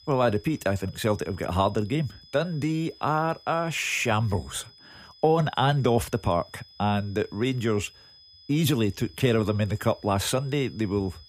well i repeat i think celtic have got a harder game dundee are a shambles on and off the park and the rangers easily took care of them in the cup last sunday they will